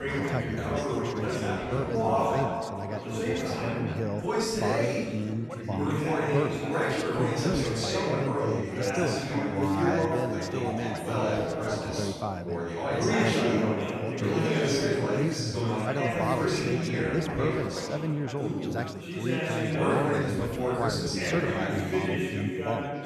Kentucky where horse racing and bourbon are famous and I got introduced to Heaven Hill. Bottled in Bond bourbon. It's produced by Heaven Hill Distillery, which has been and still remains family owned since 1935. And I'm impressed with the bourbon's ultra rich, smooth taste. And right on the bottle, it states that this bourbon is seven years old, which is actually three times longer than what's required to be certified as bottled in Bond.